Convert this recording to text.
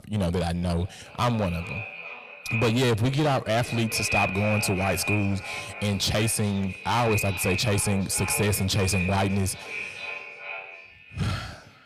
you know that i know i'm one of them but yeah if we get our athletes to stop going to white schools and chasing i always like to say chasing success and chasing whiteness